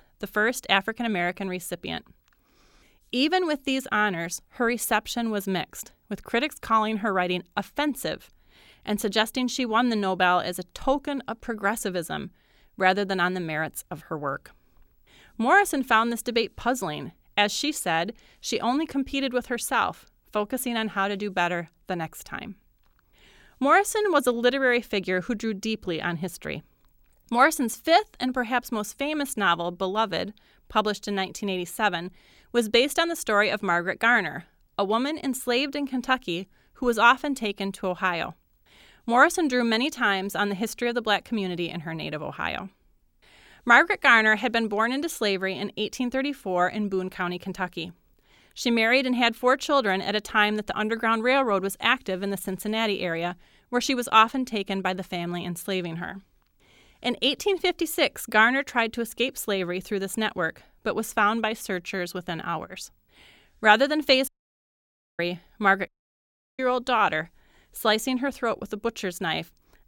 the first African American recipient. Even with these honors, her reception was mixed, with critics calling her writing offensive and suggesting she won the Nobel as a token of progressivism rather than on the merits of her work. Morrison found this debate puzzling, as she said, she only competed with herself, focusing on how to do better the next time. Morrison was a literary figure who drew deeply on history. Morrison's fifth and perhaps most famous novel, Beloved, published in 1987, was based on the story of Margaret Garner, a woman enslaved in Kentucky who was often taken to Ohio. Morrison drew many times on the history of the black community in her native Ohio. Margaret Garner had been born into slavery in 1834 in Boone County, Kentucky. She married and had four children at a time that the Underground Railroad was active in the Cincinnati area, where she was often taken by the family enslaving her. In 1856, Garner tried to escape slavery through this network, but was found by searchers within hours. Rather than face slavery, Margaret year old daughter, slicing her throat with a butcher's knife,